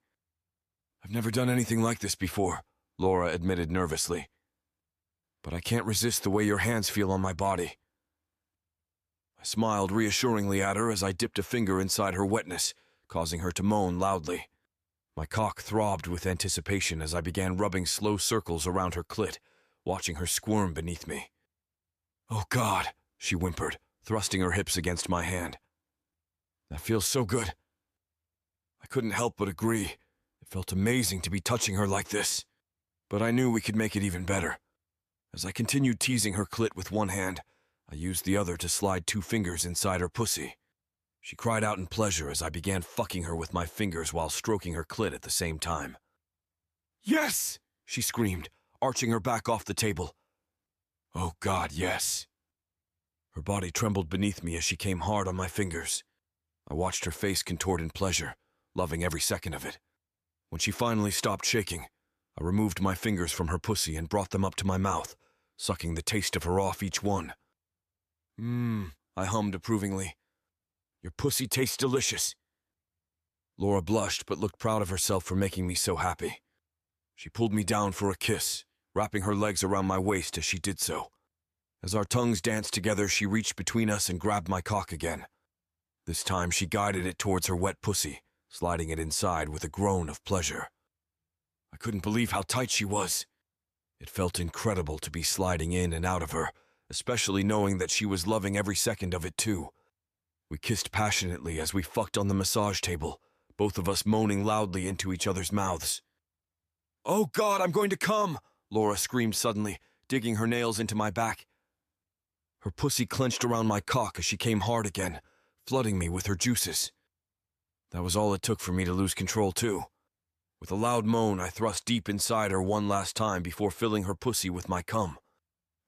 I've never done anything like this before, Laura admitted nervously. But I can't resist the way your hands feel on my body. I smiled reassuringly at her as I dipped a finger inside her wetness. Causing her to moan loudly. My cock throbbed with anticipation as I began rubbing slow circles around her clit, watching her squirm beneath me. Oh god, she whimpered, thrusting her hips against my hand. That feels so good. I couldn't help but agree. It felt amazing to be touching her like this. But I knew we could make it even better. As I continued teasing her clit with one hand, I used the other to slide two fingers inside her pussy. She cried out in pleasure as I began fucking her with my fingers while stroking her clit at the same time. Yes! she screamed, arching her back off the table. Oh god, yes! Her body trembled beneath me as she came hard on my fingers. I watched her face contort in pleasure, loving every second of it. When she finally stopped shaking, I removed my fingers from her pussy and brought them up to my mouth, sucking the taste of her off each one. Mmm, I hummed approvingly. Your pussy tastes delicious! Laura blushed but looked proud of herself for making me so happy. She pulled me down for a kiss, wrapping her legs around my waist as she did so. As our tongues danced together, she reached between us and grabbed my cock again. This time she guided it towards her wet pussy, sliding it inside with a groan of pleasure. I couldn't believe how tight she was. It felt incredible to be sliding in and out of her, especially knowing that she was loving every second of it too. We kissed passionately as we fucked on the massage table, both of us moaning loudly into each other's mouths. Oh god, I'm going to come! Laura screamed suddenly, digging her nails into my back. Her pussy clenched around my cock as she came hard again, flooding me with her juices. That was all it took for me to lose control, too. With a loud moan, I thrust deep inside her one last time before filling her pussy with my cum.